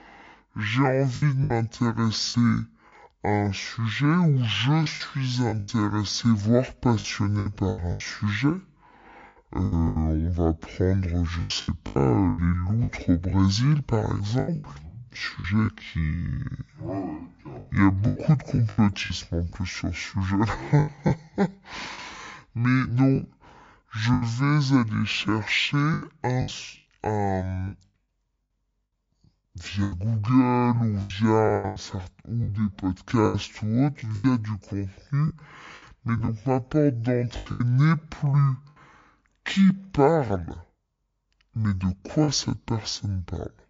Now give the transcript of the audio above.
J'ai envie de m'intéresser à un sujet, où je suis intéressée, voire passionnée par un sujet. Euh, on va prendre, je sais pas, les loutres au Brésil, par exemple, sujet qui... Ouais, ouais, car... Il y a beaucoup de complotisme, en plus, sur ce sujet. Ouais. mais donc, je vais aller chercher un, un, via Google, ou via un cert... ou des podcasts, ou autres via du contenu. Mais donc, ma porte d'entrée n'est plus qui parle, mais de quoi cette personne parle.